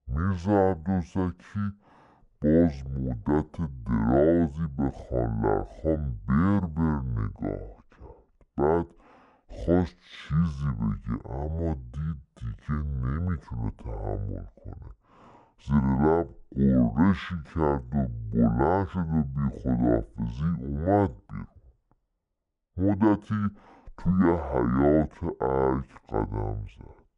میرزا عبدالزکی باز مدت درازی به خانلرخان بربر نگاه کرد بعد خواست چیزی بگه اما دید دیگه نمیتونه تحمل کنه زیر لب قرشی کرد و بلند شد و بی اومد بیرون مدتی توی حیات ارک قدم زد